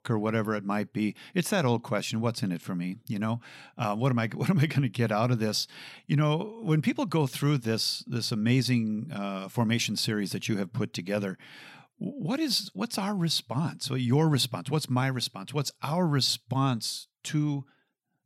or whatever it might be, it's that old question: "What's in it for me?" You know, uh, what am I? What am I going to get out of this? You know, when people go through this this amazing uh, formation series that you have put together, what is what's our response? So, your response. What's my response? What's our response to?